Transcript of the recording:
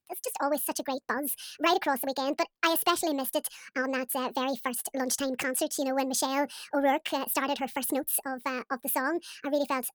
just always such a great buzz right across the weekend. But I especially missed it on that uh, very first lunchtime concert. You know, when Michelle O'Rourke uh, started her first notes of uh, of the song, I really felt,